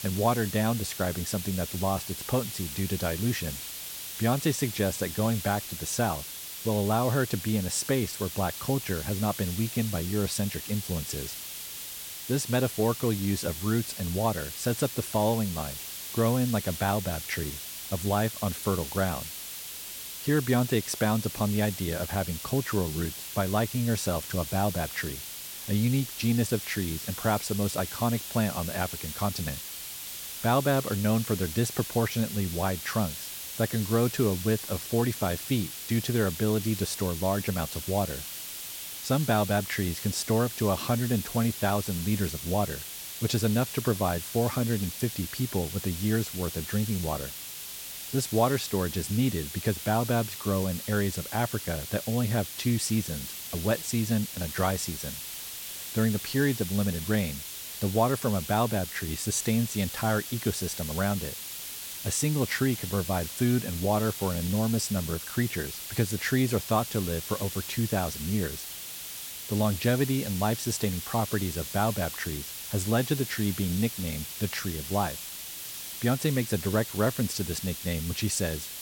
and watered down describing something that's lost its potency due to dilution beyonce suggests that going back to the south will allow her to be in a space where black culture has not been weakened by eurocentric influences this metaphorical use of roots and water sets up the following line growing like a baobab tree of life on fertile ground. Here, Bionte expounds upon the idea of having cultural roots by liking herself to a baobab tree, a unique genus of trees and perhaps the most iconic plant on the African continent. Baobab are known for their disproportionately wide trunks that can grow to a width of 45 feet due to their ability to store large amounts of water. Some baobab trees can store up to 120,000 liters of water, which is enough to provide 450 people with a year's worth of drinking water. This water storage is needed because baobabs grow in areas of Africa that only have two seasons, a wet season and a dry season. During the periods of limited rain, the water from a baobab tree sustains the entire ecosystem around it. A single tree can provide food and water for an enormous number of creatures because the trees are thought to live for over 2000 years. The longevity and life-sustaining properties of baobab trees has led to the tree being nicknamed the tree of life. Beyonce makes a direct reference to this nickname, which he says,